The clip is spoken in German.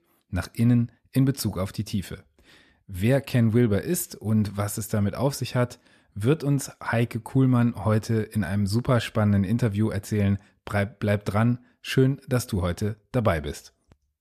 nach innen in Bezug auf die Tiefe. Wer Ken Wilber ist und was es damit auf sich hat, wird uns Heike Kuhlmann heute in einem super spannenden Interview erzählen. Bleib dran, schön, dass du heute dabei bist.